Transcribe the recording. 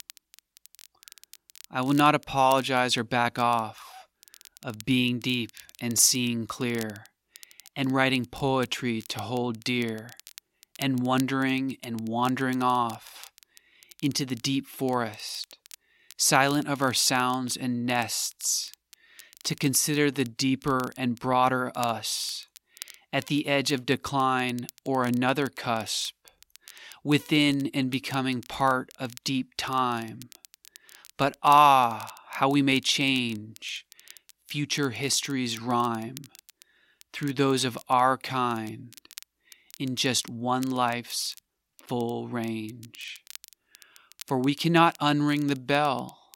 I will not apologize or back off of being deep and seeing clear and writing poetry to hold dear and wandering and wandering off into the deep forest, silent of our sounds and nests, to consider the deeper and broader us at the edge of decline or another cusp, within and becoming part of deep time, but ah, how we may change future history's rhyme through those of our kind! In just one life's full range. For we cannot unring the bell